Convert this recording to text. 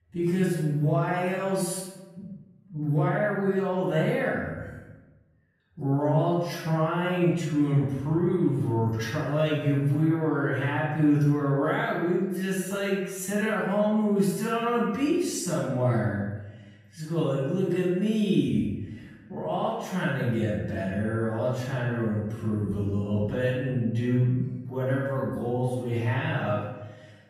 because why else why are we all there? We're all trying to improve. We're try, like if we were happy with where we're at, we'd just like sit at home and we sit on a beach somewhere. Just go like look at me. We're all trying to get better. We're all trying to improve a little bit and do whatever goals we have.